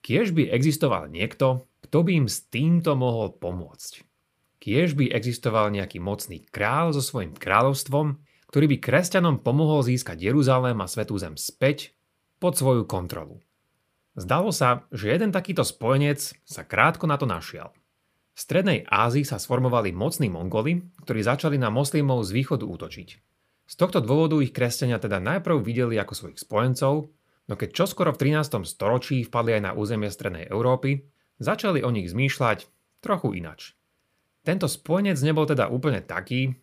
Kiež by existoval niekto, kto by im s týmto mohol pomôcť. Kiež by existoval nejaký mocný král so svojim kráľovstvom, ktorý by kresťanom pomohol získať Jeruzalém a Svetú Zem späť pod svoju kontrolu. Zdalo sa, že jeden takýto spojenec sa krátko na to našiel. V strednej Ázii sa sformovali mocní mongoli, ktorí začali na moslimov z východu útočiť. Z tohto dôvodu ich kresťania teda najprv videli ako svojich spojencov, no keď čoskoro v 13. storočí vpadli aj na územie strednej Európy, začali o nich zmýšľať trochu inač. Tento spojenec nebol teda úplne taký,